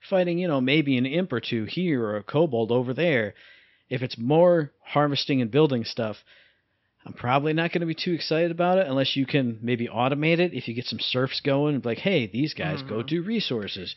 fighting, you know, maybe an imp or two here or a kobold over there. If it's more harvesting and building stuff, I'm probably not going to be too excited about it unless you can maybe automate it. If you get some serfs going, like, hey, these guys uh-huh. go do resources,